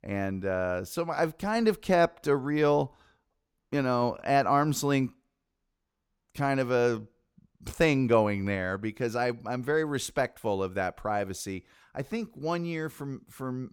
and uh, so i've kind of kept a real you know at arms length kind of a thing going there because I, i'm very respectful of that privacy i think one year from, from